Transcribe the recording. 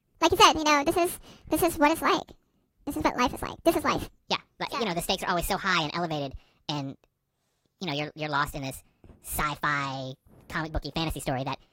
Like you said, you know, this is this is what it's like. This is what life is like. This is life. Yeah. But, so. you know, the stakes are always so high and elevated and you know, you're you're lost in this sci-fi, comic booky fantasy story. That